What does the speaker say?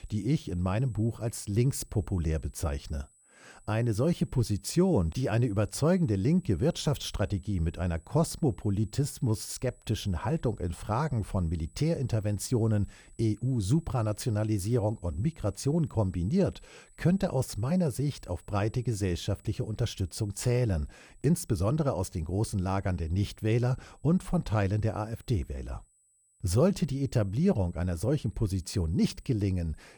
die ich in meinem Buch als linkspopulär bezeichne. Eine solche Position, die eine überzeugende linke Wirtschaftsstrategie mit einer kosmopolitismus-skeptischen Haltung in Fragen von Militärinterventionen, EU-Supranationalisierung und Migration kombiniert, könnte aus meiner Sicht auf breite gesellschaftliche Unterstützung zählen, insbesondere aus den großen Lagern der Nichtwähler und von Teilen der AfD-Wähler. Sollte die Etablierung einer solchen Position nicht gelingen,